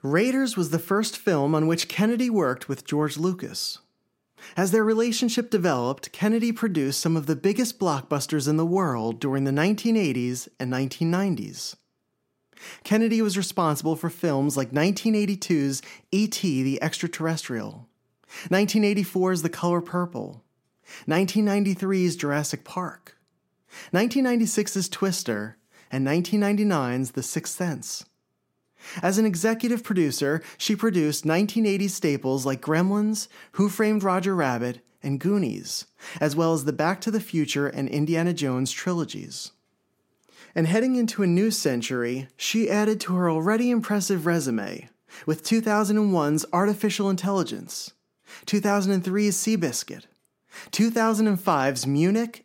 Raiders was the first film on which Kennedy worked with George Lucas. As their relationship developed, Kennedy produced some of the biggest blockbusters in the world during the 1980s and 1990s. Kennedy was responsible for films like 1982's E.T. the Extraterrestrial, 1984's The Color Purple, 1993's Jurassic Park, 1996's Twister, and 1999's The Sixth Sense. As an executive producer, she produced 1980 staples like Gremlins, Who Framed Roger Rabbit, and Goonies, as well as the Back to the Future and Indiana Jones trilogies. And heading into a new century, she added to her already impressive resume with 2001's Artificial Intelligence, 2003's Seabiscuit, 2005's Munich